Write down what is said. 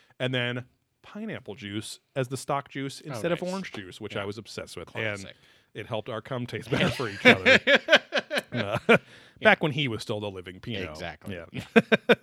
And then pineapple juice as the stock juice instead oh, nice. of orange juice, which yeah. I was obsessed with, Classic. and it helped our cum taste better for each other. Uh, yeah. back when he was still the living Pino. Exactly. Yeah.